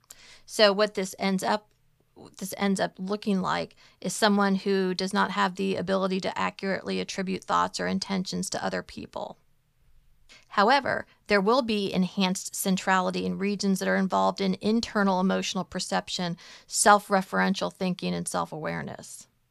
So what this ends up this ends up looking like is someone who does not have the ability to accurately attribute thoughts or intentions to other people however there will be enhanced centrality in regions that are involved in internal emotional perception self-referential thinking and self-awareness